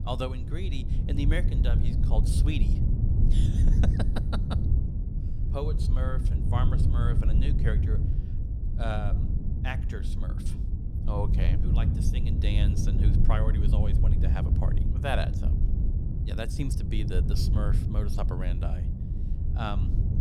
Although in Greedy, in the American Dumb he's called Sweetie. Poet Smurf and Farmer Smurf and a new character, um, Actor Smurf. Okay. Who liked to sing and dance and whose priority was always wanting to have a party. But that adds up. Yeah, that seems to be the the Smurf Modus operandi. Um